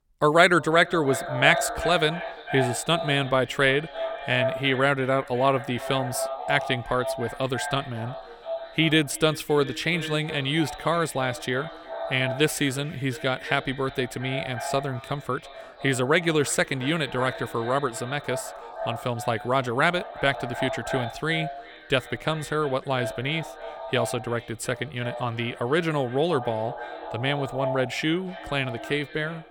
writer director was Max Clevin, who's a stuntman by trade, and he rounded out a lot of the film's acting parts with other stuntmen. He did stunts for The Changeling and Used Cars last year, and this season he's got Happy Birthday to Me and Southern Comfort. He's a regular second unit director for Robert Zemeckis on films like Roger Rabbit, Back to the Future 2 and 3, Death Becomes Her, What Lies Beneath. He also directed second unit on The Original Rollerball, The Man with One Red Shoe, Clan of the Cave Bear,